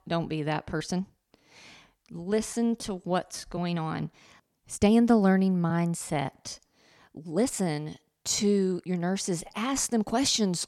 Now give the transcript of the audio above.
don't be that person listen to what's going on stay in the learning mindset listen to your nurses, ask them questions,